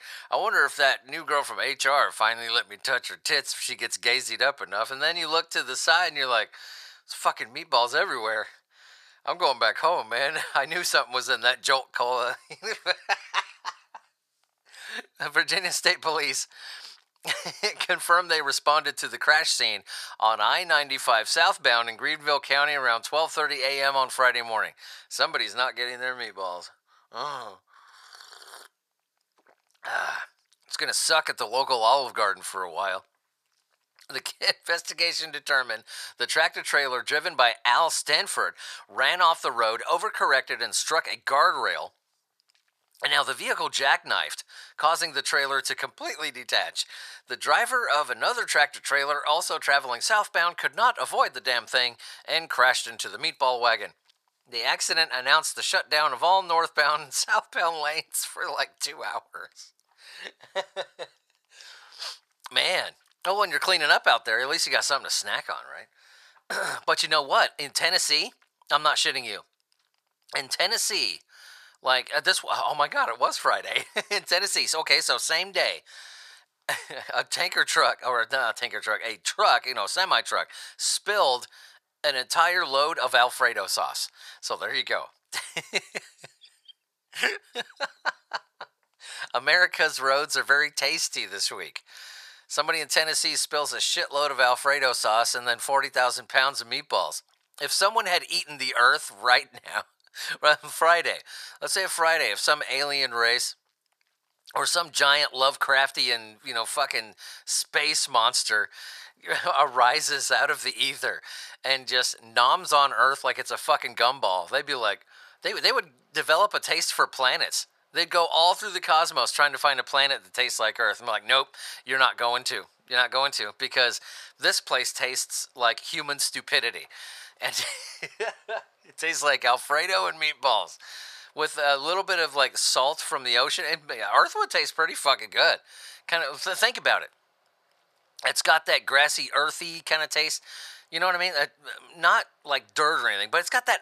I wonder if that new girl from HR finally let me touch her tits if she gets gazed up enough. And then you look to the side and you're like, There's fucking meatballs everywhere. I'm going back home, man. I knew something was in that jolt, Cola. the Virginia State Police. It confirmed they responded to the crash scene on I-95 southbound in Greenville County around 12:30 a.m. on Friday morning. Somebody's not getting their meatballs. Oh. It's gonna suck at the local Olive Garden for a while. The investigation determined the tractor trailer driven by Al Stanford ran off the road, overcorrected, and struck a guardrail now the vehicle jackknifed causing the trailer to completely detach the driver of another tractor trailer also traveling southbound could not avoid the damn thing and crashed into the meatball wagon the accident announced the shutdown of all northbound and southbound lanes for like two hours man oh when you're cleaning up out there at least you got something to snack on right but you know what in tennessee i'm not shitting you in tennessee like this, oh my God, it was Friday in Tennessee. Okay, so same day, a tanker truck, or not a tanker truck, a truck, you know, semi truck spilled an entire load of Alfredo sauce. So there you go. America's roads are very tasty this week. Somebody in Tennessee spills a shitload of Alfredo sauce and then 40,000 pounds of meatballs. If someone had eaten the earth right now, on Friday, let's say a Friday, if some alien race or some giant Lovecraftian, you know, fucking space monster arises out of the ether and just noms on Earth like it's a fucking gumball, they'd be like, they they would develop a taste for planets. They'd go all through the cosmos trying to find a planet that tastes like Earth. I'm like, nope, you're not going to, you're not going to, because this place tastes like human stupidity and it tastes like alfredo and meatballs with a little bit of like salt from the ocean and earth would taste pretty fucking good kind of think about it it's got that grassy earthy kind of taste you know what i mean uh, not like dirt or anything but it's got that